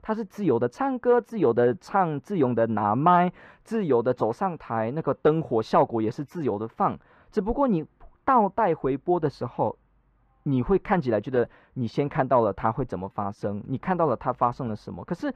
它是自由的唱歌，自由的唱，自由的拿麦，自由的走上台，那个灯火效果也是自由的放。只不过你倒带回播的时候，你会看起来觉得你先看到了它会怎么发生，你看到了它发生了什么，可是